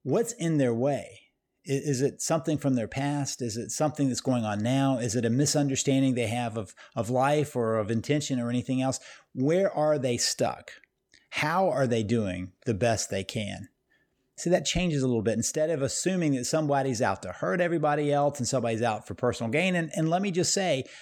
what's in their way? Is it something from their past? Is it something that's going on now? Is it a misunderstanding they have of, of life or of intention or anything else? Where are they stuck? How are they doing the best they can? See, that changes a little bit. Instead of assuming that somebody's out to hurt everybody else and somebody's out for personal gain, and, and let me just say,